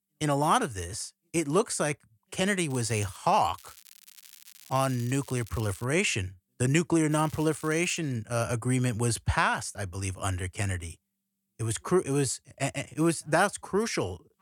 in a lot of this, it looks like Kennedy was a hawk on nuclear proliferation. The nuclear nonproliferation uh, agreement was passed, I believe, under Kennedy. It, was cru- it, was, it was, That's crucial